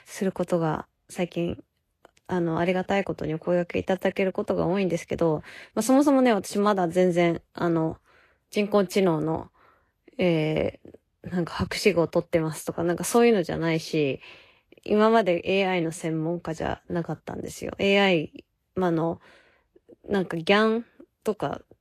することが最近あ,のありががたたいいいここととに声けけけだる多いんですけど、まあ、そもそもね私まだ全然あの人工知能のえー、なんか博士号取ってますとかなんかそういうのじゃないし今まで AI の専門家じゃなかったんですよ AI、まあのなんかギャンとか